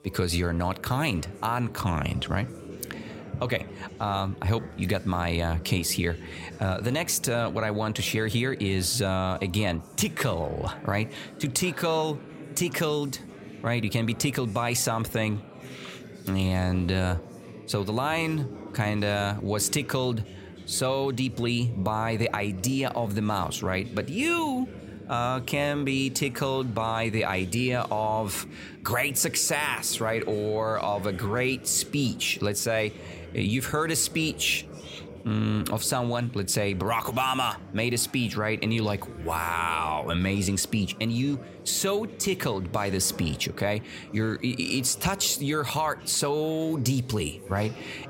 because you're not kind unkind right okay um, i hope you got my uh, case here uh, the next uh, what i want to share here is uh, again tickle right to tickle tickled Right, you can be tickled by something, and uh, so the line kind of was tickled so deeply by the idea of the mouse, right? But you uh, can be tickled by the idea of great success, right? Or of a great speech. Let's say you've heard a speech. Mm, of someone let's say barack obama made a speech right and you like wow amazing speech and you so tickled by the speech okay you're, it's touched your heart so deeply right